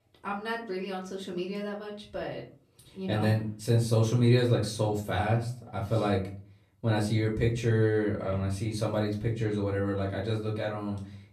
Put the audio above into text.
i'm not really on social media that much but you and know and then since social media is like so fast i feel like when i see your picture or when i see somebody's pictures or whatever like i just look at them